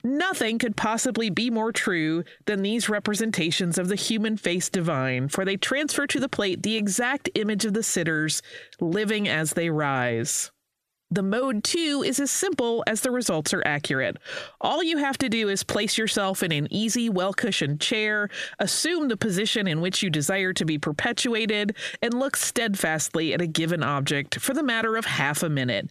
nothing could possibly be more true than these representations of the human face divine, for they transfer to the plate the exact image of the sitters living as they rise. The mode too is as simple as the results are accurate. All you have to do is place yourself in an easy, well-cushioned chair, assume the position in which you desire to be perpetuated, and look steadfastly at a given object for the matter of half a minute.